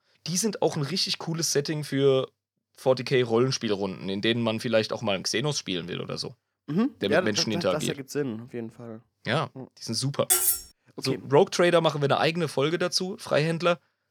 Die sind auch ein richtig cooles Setting für. 40k Rollenspielrunden, in denen man vielleicht auch mal einen Xenos spielen will oder so. Mhm. Der mit ja, Menschen Ja, das, das, das, das ergibt Sinn auf jeden Fall. Ja, mhm. die sind super. So also, okay. Rogue Trader machen wir eine eigene Folge dazu. Freihändler,